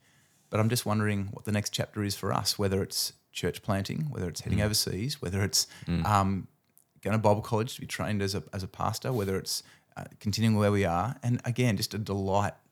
but i'm just wondering what the next chapter is for us whether it's Church planting, whether it's heading mm. overseas, whether it's mm. um, going to Bible college to be trained as a, as a pastor, whether it's uh, continuing where we are. And again, just a delight